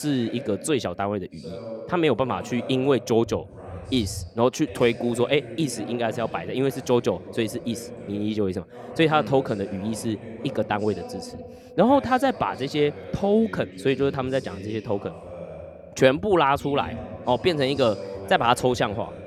一个最小单位的语义，它没有办法去因为 JoJo。is，然后去推估说，哎，is 应该是要摆在，因为是 JoJo，所以是 is，你理解为思吗？所以他的 token 的语义是一个单位的支持，然后他再把这些 token，所以就是他们在讲的这些 token，全部拉出来，哦，变成一个，再把它抽象化